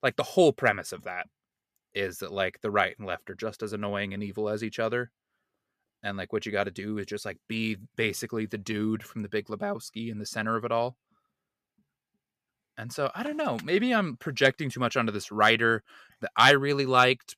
like the whole premise of that, is that like the right and left are just as annoying and evil as each other. and like what you got to do is just like be basically the dude from the big lebowski in the center of it all. and so i don't know, maybe i'm projecting too much onto this writer that i really liked